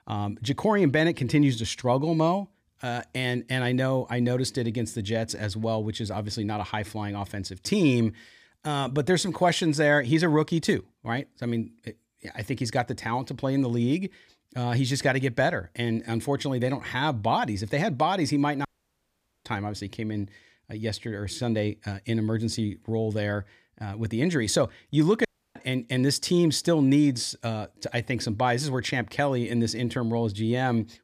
Um, Ja'Cory and Bennett continues to struggle, Mo. Uh, and, and I know – I noticed it against the Jets as well, which is obviously not a high-flying offensive team. Uh, but there's some questions there. He's a rookie too, right? So, I mean – I think he's got the talent to play in the league. Uh, he's just got to get better. And unfortunately, they don't have bodies. If they had bodies, he might not time. Obviously, he came in uh, yesterday or Sunday uh, in emergency role there uh, with the injury. So you look at that, and, and this team still needs, uh, to, I think, some buys. This is where Champ Kelly in this interim role as GM